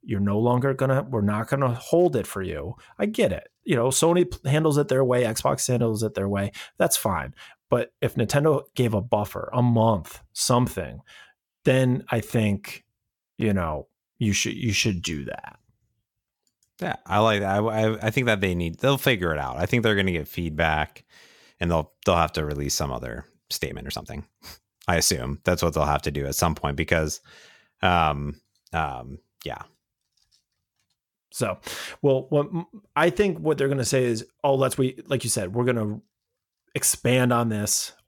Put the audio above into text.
you're no longer gonna we're not gonna hold it for you i get it you know sony handles it their way xbox handles it their way that's fine but if nintendo gave a buffer a month something then i think you know you should you should do that yeah, I like. That. I I think that they need. They'll figure it out. I think they're going to get feedback, and they'll they'll have to release some other statement or something. I assume that's what they'll have to do at some point because, um, um, yeah. So, well, what well, I think what they're going to say is, oh, let's we like you said, we're going to expand on this,